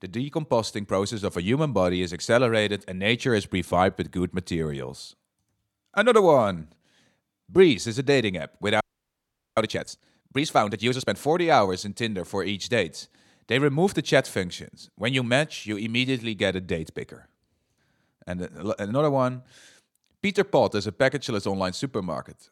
the decomposing process of a human body is accelerated and nature is revived with good materials. Another one breeze is a dating app without a chat breeze found that users spend 40 hours in tinder for each date they removed the chat functions when you match you immediately get a date picker and a- another one peter pot is a packageless online supermarket